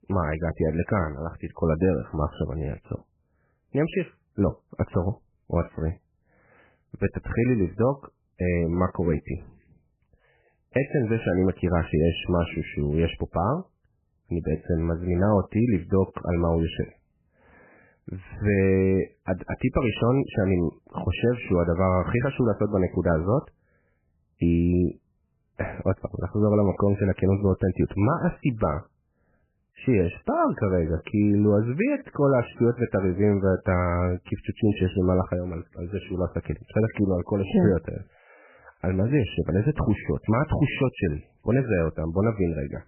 מה, הגעתי עד לכאן, הלכתי את כל הדרך, מה עכשיו אני אעצור? אני אמשיך, לא, עצור או עצרי, ותתחילי לבדוק אה, מה קורה איתי. עצם זה שאני מכירה שיש משהו שהוא, יש פה פער, אני בעצם מזמינה אותי לבדוק על מה הוא יושב. והטיפ וה- הראשון שאני חושב שהוא הדבר הכי חשוב לעשות בנקודה הזאת, היא... עוד פעם, לחזור למקום של הכנות והאותנטיות. מה הסיבה שיש פער כרגע? כאילו, עזבי את כל השטויות ואת הריבים ואת הכפצוצ'ים שיש במהלך היום על, על זה שהוא לא עשה כלים. בסדר? כאילו, על כל השטויות כן. האלה. על מה זה יושב? על איזה תחושות? מה התחושות שלי? בוא נזהה אותן, בוא נבין רגע.